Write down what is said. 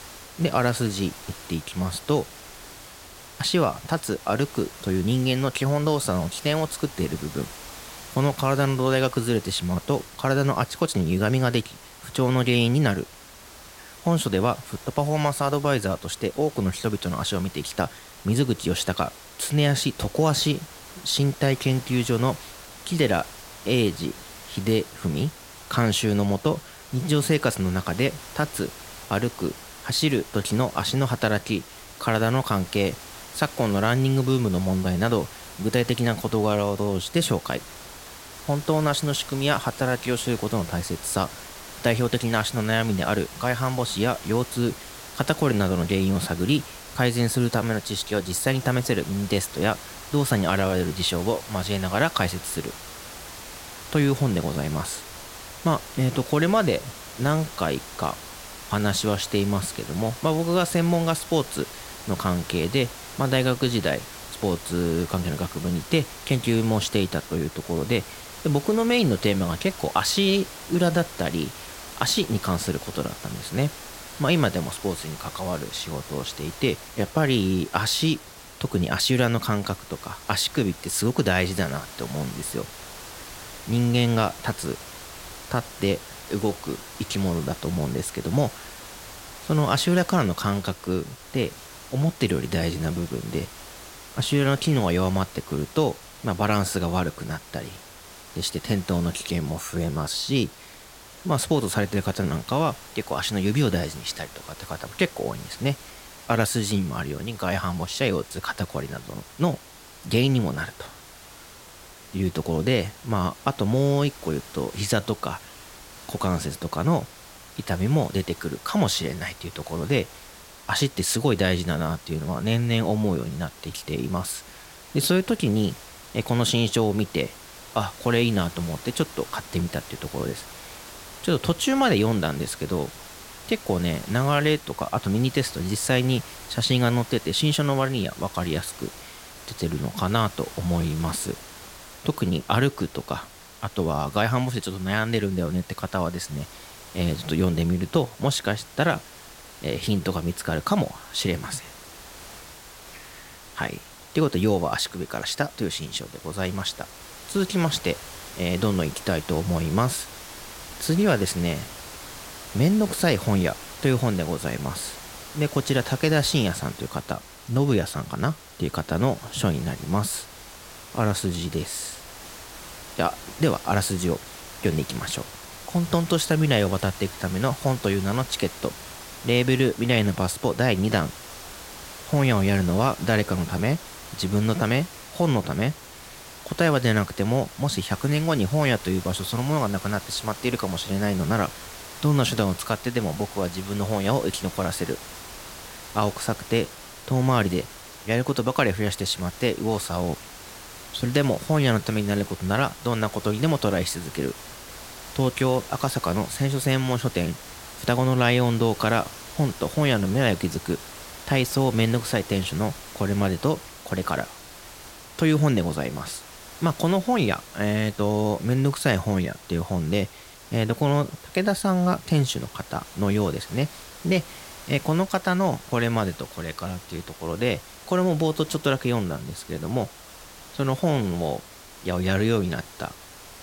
であらすじ、言っていきますと、足は立つ、歩くという人間の基本動作の起点を作っている部分。この体の土台が崩れてしまうと、体のあちこちに歪みができ、不調の原因になる。本書では、フットパフォーマンスアドバイザーとして多くの人々の足を見てきた水口義孝常足床足身体研究所の木寺英二秀文。監修のもと、日常生活の中で立つ、歩く、走る時の足の働き、体の関係、昨今のランニングブームの問題など、具体的な事柄を通して紹介。本当の足の仕組みや働きをすることの大切さ、代表的な足の悩みである外反母趾や腰痛、肩こりなどの原因を探り、改善するための知識を実際に試せるミニテストや、動作に現れる事象を交えながら解説する。という本でございます。まあ、えっと、これまで何回か話はしていますけども、まあ僕が専門がスポーツの関係で、まあ大学時代、スポーツ関係の学部にいて、研究もしていたというところで、僕のメインのテーマが結構足裏だったり、足に関することだったんですね。まあ今でもスポーツに関わる仕事をしていて、やっぱり足、特に足裏の感覚とか、足首ってすごく大事だなって思うんですよ。人間が立つ。立って動く生き物だと思うんですけどもその足裏からの感覚って思ってるより大事な部分で足裏の機能が弱まってくると、まあ、バランスが悪くなったりでして転倒の危険も増えますし、まあ、スポーツされている方なんかは結構足の指を大事にしたりとかって方も結構多いんですねアラスジンもあるように外反母子や腰痛肩こりなどの原因にもなるとというところで、まあ、あともう一個言うと、膝とか股関節とかの痛みも出てくるかもしれないというところで、足ってすごい大事だなっていうのは年々思うようになってきています。で、そういう時に、この新書を見て、あ、これいいなと思ってちょっと買ってみたっていうところです。ちょっと途中まで読んだんですけど、結構ね、流れとか、あとミニテスト実際に写真が載ってて、新書の割には分かりやすく出てるのかなと思います。特に歩くとか、あとは外反母でちょっと悩んでるんだよねって方はですね、えー、ちょっと読んでみると、もしかしたら、えヒントが見つかるかもしれません。はい。ということは、要は足首から下という新章でございました。続きまして、えー、どんどん行きたいと思います。次はですね、めんどくさい本屋という本でございます。で、こちら、武田信也さんという方、信也さんかなという方の書になります。あらすじです。じゃあ、ではあらすじを読んでいきましょう。混沌とした未来を渡っていくための本という名のチケット。レーベル未来のパスポー第2弾。本屋をやるのは誰かのため自分のため本のため答えは出なくても、もし100年後に本屋という場所そのものがなくなってしまっているかもしれないのなら、どんな手段を使ってでも僕は自分の本屋を生き残らせる。青臭くて、遠回りで、やることばかり増やしてしまって右往左往、うおうさを。それでも本屋のためになることならどんなことにでもトライし続ける。東京・赤坂の選書専門書店、双子のライオン堂から本と本屋の未来を築く、体操めんどくさい店主のこれまでとこれから。という本でございます。まあ、この本屋、えー、と、めんどくさい本屋っていう本で、えー、とこの武田さんが店主の方のようですね。で、えー、この方のこれまでとこれからっていうところで、これも冒頭ちょっとだけ読んだんですけれども、その本をやるようになった